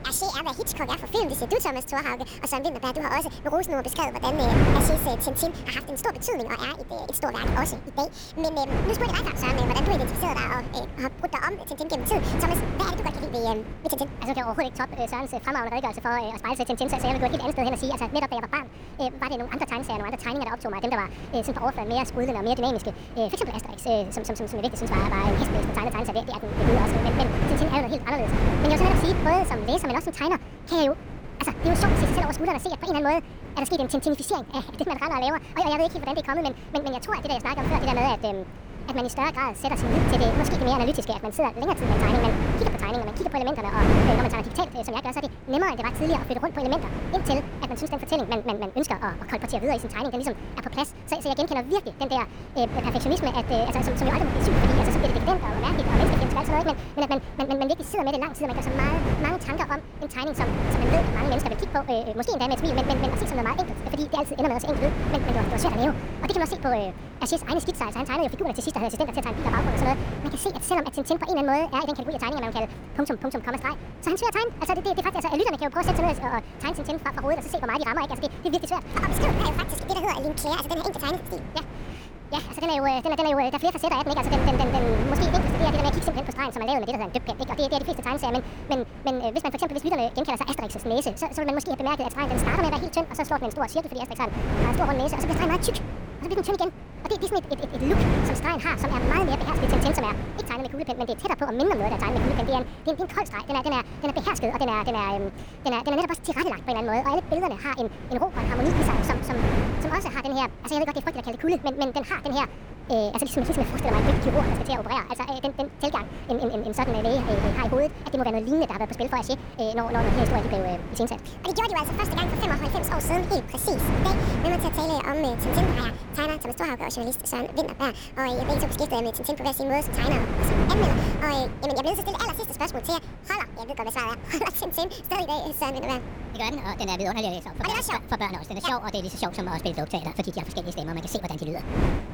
Archer øh, er, hvad Hitchcock er for film. Det siger du, Thomas Thorhauge, og Søren Winterberg. du har også med rosenord beskrevet, hvordan... Øh, Tintin har haft en stor betydning og er et et stort værk også i dag. Men nu spurgte jeg dig før, Søren, hvordan du har identificeret dig og har brudt dig om Tintin gennem tiden. Thomas, hvad er det du godt kan lide ved ved Tintin? Altså, nu kan jeg jo overhovedet ikke toppe Sørens fremragende redegørelse for at spejle sig en Tintin, så jeg vil gå et helt andet sted hen og sige, altså netop da jeg var barn, var det nogle andre tegnesager, nogle andre tegninger, der optog mig, dem der var sådan på overfladen mere sprudlende og mere dynamiske. For eksempel Asterix, som, som, som, som jeg virkelig synes var, var en hestblæsende tegnet tegnesager, det, det er den ved Gud også, men, men Tintin er jo noget helt anderledes. Men jeg vil så netop sige, både som læser, men også som tegner, kan jeg jo, Altså, det er jo sjovt at se sig selv over skulderen og se, at på en eller anden måde er der sket en tentenificering af det, man render og laver. Og jeg ved ikke helt, hvordan det er kommet, men, men, men jeg tror, at det der, jeg snakkede om før, det der med, at, øhm, at man i større grad sætter sin lid til det, måske det mere analytiske, at man sidder længere tid med en tegning, man kigger på tegningen, når man kigger på elementerne, og øh, når man tegner digitalt, øh, som jeg gør, så er det nemmere end det var tidligere at flytte rundt på elementer indtil at man synes, den fortælling, man, man, man, ønsker at, at kolportere videre i sin tegning, den ligesom er på plads. Så, så jeg genkender virkelig den der perfektionisme, at øh, altså, som, som jo aldrig må blive syg, fordi altså, så bliver det dekadent og, og mærkeligt og menneskefjendsk og alt sådan noget. Ikke? Men, men at man, man, man, man virkelig sidder med det lang tid, og man gør så meget mange tanker om en tegning, som, som man ved, at mange mennesker vil kigge på, øh, måske endda med et smil, men, men, men at se som noget meget enkelt. Fordi det altid ender med at se enkelt ud, men, men det, var, det var svært at lave. Og det kan man også se på... Øh, Arches egne skitser, altså han tegnede jo figurerne til sidst der havde assistenter til at tegne biler og baggrunde og sådan noget man kan se at selvom at Tintin på en eller anden måde er i den kategori af tegninger man kan kalde punktum punktum komma streg så er han svær at tegne altså det, det det er faktisk altså lytterne kan jo prøve at sætte sig ned og, og, og tegne Tintin fra fra hovedet og så se hvor meget de rammer ikke altså det det er virkelig svært og, og beskriver du her jo faktisk det der hedder Lin claire altså den her enkle tegnestil ja yeah. Ja, altså den er, jo, den, er, den er jo, der er flere facetter af den, ikke? Altså den, den, den, den måske enkleste, det er det der med at kigge simpelthen på stregen, som er lavet med det, der hedder en døbpind, ikke? Og det, det er de fleste tegneserier. Men, men, men hvis man for eksempel, hvis lytterne genkalder sig Asterix's næse, så, så vil man måske have bemærket, at stregen den starter med at være helt tynd, og så slår den en stor cirkel, fordi Asterix har en meget stor, rund næse. Og så bliver stregen meget tyk, og så bliver den tynd igen. Og det, det er sådan et, et, et, et look som stregen har, som er meget mere behersket til en tænd, som er ikke tegnet med kuglepen, men det er tættere på at minde om noget, der er tegnet med kuglepen. Det, det, det er en, kold streg. Den er, den, er, den er behersket, og den er, den er, øhm, den, er, den, er, netop også tilrettelagt på en eller anden måde. Og alle billederne har en, en ro og en harmoni i sig, som, som, som også har den her... Altså, jeg ved godt, det er frygteligt at kalde det kulde, men, men den har den her... Øh, altså ligesom, ligesom jeg forestiller mig en dygtig kirurg, der skal til at operere, altså øh, den, den tilgang, en, en, en, en sådan øh, læge øh, øh, har i hovedet, at det må være noget lignende, der har været på spil for Ache, øh, når når når de her historier, de blev øh, iscensat. Og det gjorde de jo altså første gang for 95 år siden, helt præcis i dag. Med mig til at tale om øh, Tintin, der har jeg tegner Thomas Thorhauke og journalist Søren Vinterberg. Og jeg øh, har begge to beskæftiget med Tintin på hver sin måde, som tegner og, og som anmelder. Og øh, jamen, jeg blev ved, så stillet det aller sidste spørgsmål til jer. Holder, jeg ved godt, hvad svaret er, holder Tintin stadig i dag, Søren Vinterberg? Det gør den, og den er vidunderlig at læse op for Og det er også sjov. Børn, For børn også. Den er ja. sjov, og det er lige så sjov som at spille lukteater, fordi de har forskellige stemmer, og man kan se, hvordan de lyder.